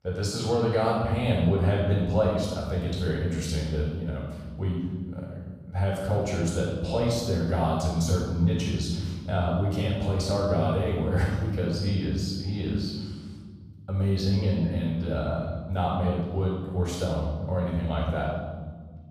that this is where the god Pan would have been placed. I think it's very interesting that you know we uh, have cultures that place their gods in certain niches. Uh, we can't place our God anywhere because he is he is amazing and, and uh, not made of wood or stone or anything like that.